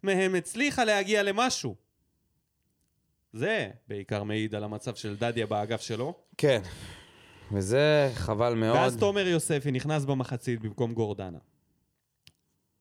מהם הצליחה להגיע למשהו. זה בעיקר מעיד על המצב של דדיה באגף שלו. כן. וזה חבל מאוד. ואז תומר יוספי נכנס במחצית במקום גורדנה.